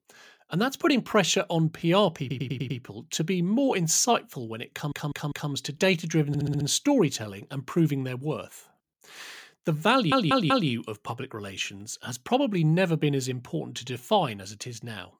and that's putting pressure on PR people to be more insightful when it comes to data driven storytelling and proving their worth. The value of public relations has probably never been as important to define as it is now,